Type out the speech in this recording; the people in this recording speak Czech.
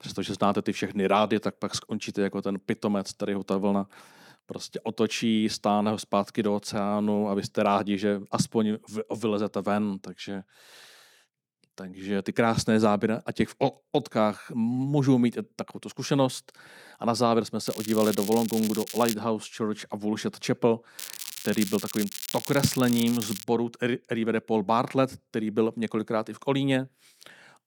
znáte ty všechny rády, tak pak skončíte jako ten pitomec, který ho ta vlna Prostě otočí stán zpátky do oceánu a byste rádi, že aspoň vylezete ven, takže takže ty krásné záběry a těch v odkách můžou mít takovou zkušenost. A na závěr jsme se odívali do Wollongongu do Lighthouse Church a Woolshed Chapel, který byl takovým tokreslením zboru Borut River Paul Bartlett, který byl několikrát i v Kolíně